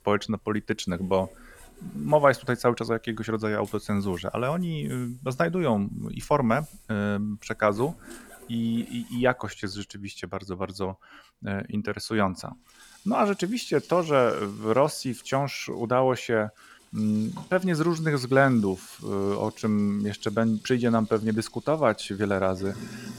bo mowa jest tutaj cały czas o jakiegoś rodzaju autocenzurze, ale oni znajdują i formę przekazu, i jakość jest rzeczywiście bardzo, bardzo interesująca. No a rzeczywiście to, że w Rosji wciąż udało się, pewnie z różnych względów, o czym jeszcze przyjdzie nam pewnie dyskutować wiele razy,